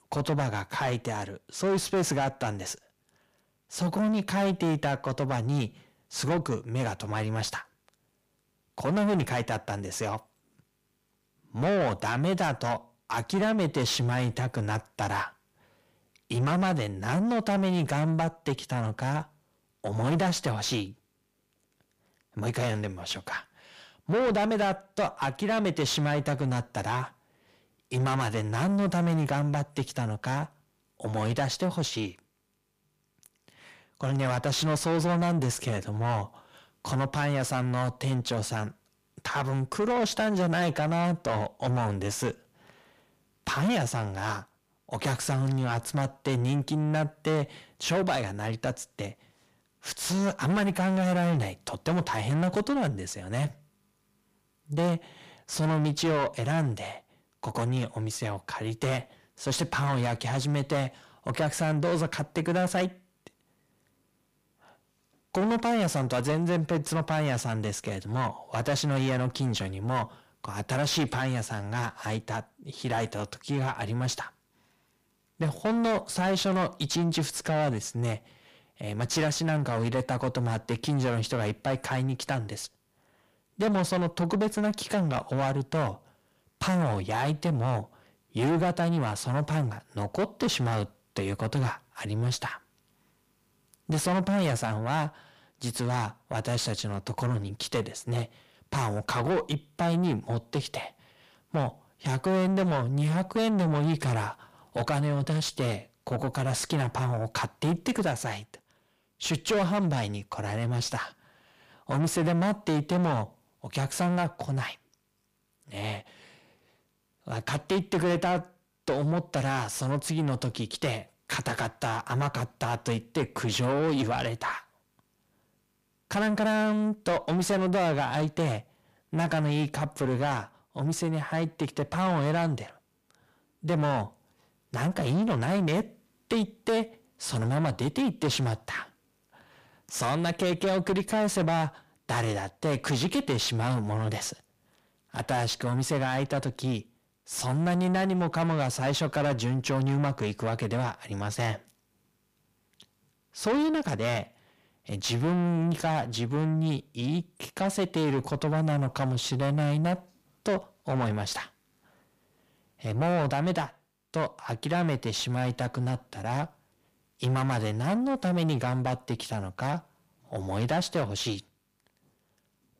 言葉が書いてある、そういうスペースがあったんです。そこに書いていた言葉に、すごく目が留まりました。こんな風に書いてあったんですよ。もうダメだと諦めてしまいたくなったら今まで何のために頑張ってきたのか思い出してほしい。もう一回読んでみましょうか。もうダメだと諦めてしまいたくなったら今まで何のために頑張ってきたのか思い出してほしい。これね、私の想像なんですけれどもこのパン屋さんの店長さん多分苦労したんんじゃなないかなと思うんですパン屋さんがお客さんに集まって人気になって商売が成り立つって普通あんまり考えられないとっても大変なことなんですよね。でその道を選んでここにお店を借りてそしてパンを焼き始めてお客さんどうぞ買ってくださいって。このパン屋さんとは全然別のパン屋さんですけれども、私の家の近所にも新しいパン屋さんが開いた、開いた時がありました。で、ほんの最初の1日2日はですね、えー、まチラシなんかを入れたこともあって近所の人がいっぱい買いに来たんです。でもその特別な期間が終わると、パンを焼いても夕方にはそのパンが残ってしまうということがありました。で、そのパン屋さんは、実は私たちのところに来てですね、パンをカゴいっぱいに持ってきて、もう100円でも200円でもいいからお金を出してここから好きなパンを買っていってください。出張販売に来られました。お店で待っていてもお客さんが来ない。ね買っていってくれたと思ったらその次の時来て、硬かった、甘かったと言って苦情を言われた。カランカランとお店のドアが開いて、仲のいいカップルがお店に入ってきてパンを選んでる。でも、なんかいいのないねって言って、そのまま出て行ってしまった。そんな経験を繰り返せば、誰だってくじけてしまうものです。新しくお店が開いたとき、そんなに何もかもが最初から順調にうまくいくわけではありません。そういう中で自分にか自分に言い聞かせている言葉なのかもしれないなと思いました。もうダメだと諦めてしまいたくなったら今まで何のために頑張ってきたのか思い出してほしい